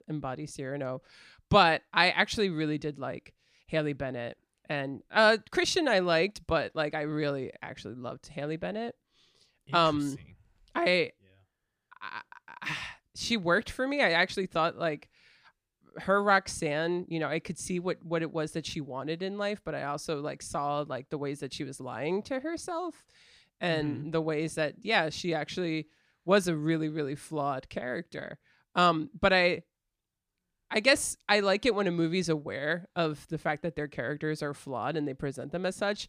embody Cyrano. But I actually really did like Haley Bennett and uh, Christian. I liked, but like, I really actually loved Haley Bennett. Um, I, yeah. I, I, she worked for me. I actually thought like her Roxanne. You know, I could see what what it was that she wanted in life, but I also like saw like the ways that she was lying to herself and mm-hmm. the ways that yeah she actually was a really really flawed character um but i i guess i like it when a movie's aware of the fact that their characters are flawed and they present them as such